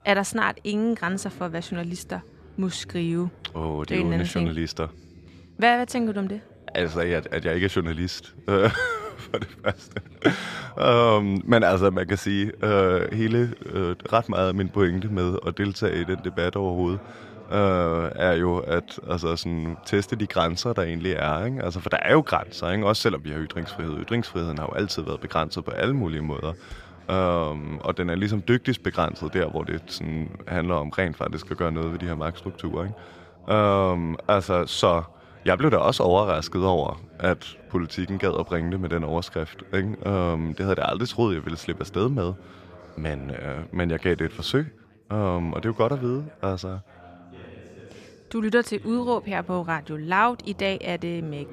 Er der snart ingen grænser for, hvad journalister må skrive? Oh, Åh, det er jo journalister. En. Hvad, hvad tænker du om det? Altså, at jeg, at jeg ikke er journalist. for det første. Um, men altså, man kan sige, uh, hele uh, ret meget af min pointe med at deltage i den debat overhovedet, uh, er jo at altså, sådan, teste de grænser, der egentlig er. Ikke? Altså, for der er jo grænser, ikke? også selvom vi har ytringsfrihed. Ytringsfriheden har jo altid været begrænset på alle mulige måder. Um, og den er ligesom dygtigst begrænset der, hvor det sådan handler om rent faktisk at gøre noget ved de her magtstrukturer. Um, altså, så... Jeg blev da også overrasket over, at politikken gad at bringe det med den overskrift. Ikke? Um, det havde jeg da aldrig troet, jeg ville slippe afsted med. Men, uh, men jeg gav det et forsøg, um, og det er jo godt at vide. Altså. Du lytter til udråb her på Radio Loud. I dag er det med